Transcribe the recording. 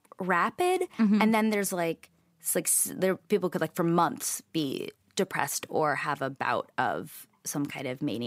rapid mm-hmm. and then there's like it's like there people could like for months be depressed or have a bout of some kind of